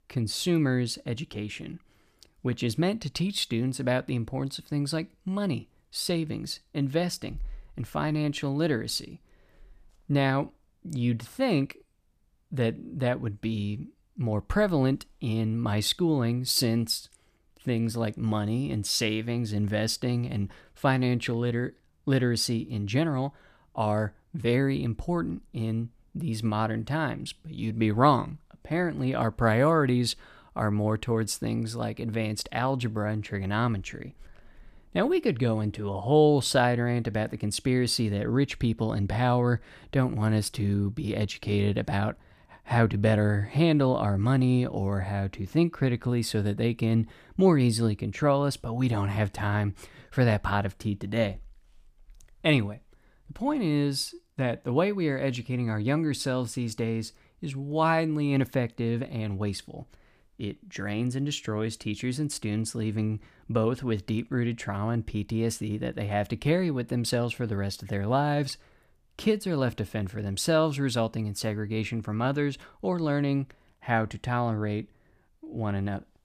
consumers' education, which is meant to teach students about the importance of things like money, savings, investing, and financial literacy. Now, you'd think that that would be more prevalent in my schooling, since things like money and savings, investing, and financial liter- literacy in general are. Very important in these modern times, but you'd be wrong. Apparently, our priorities are more towards things like advanced algebra and trigonometry. Now, we could go into a whole side rant about the conspiracy that rich people in power don't want us to be educated about how to better handle our money or how to think critically so that they can more easily control us, but we don't have time for that pot of tea today. Anyway, the point is that the way we are educating our younger selves these days is widely ineffective and wasteful. It drains and destroys teachers and students, leaving both with deep-rooted trauma and PTSD that they have to carry with themselves for the rest of their lives. Kids are left to fend for themselves, resulting in segregation from others or learning how to tolerate one